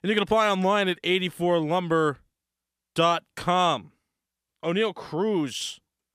And you can apply online at 84lumber.com. O'Neal Cruz. Uh,